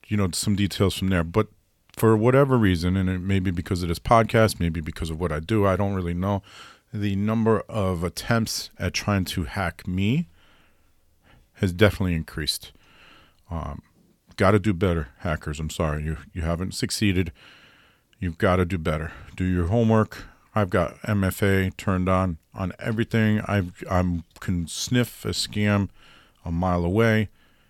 you know, some details from there, but for whatever reason, and it may be because of this podcast, maybe because of what I do, I don't really know the number of attempts at trying to hack me has definitely increased. Um, got to do better hackers. I'm sorry. You, you haven't succeeded. You've got to do better. Do your homework. I've got MFA turned on, on everything. I can sniff a scam a mile away